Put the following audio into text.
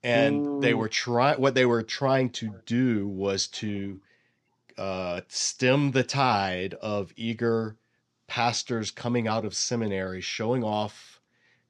And mm. they were trying. What they were trying to do was to. Uh, stem the tide of eager pastors coming out of seminary, showing off